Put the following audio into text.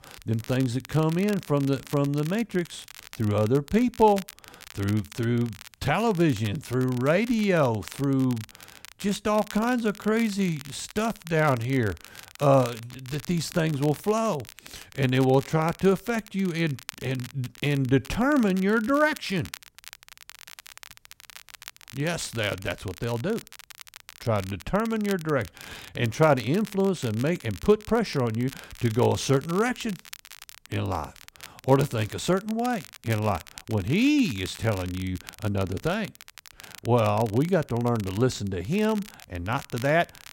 Them things that come in from the from the matrix through other people, through through television, through radio, through just all kinds of crazy stuff down here. Uh, that these things will flow, and it will try to affect you in and And determine your direction yes that's what they'll do. Try to determine your direction and try to influence and make and put pressure on you to go a certain direction in life or to think a certain way in life when he is telling you another thing. Well, we got to learn to listen to him and not to that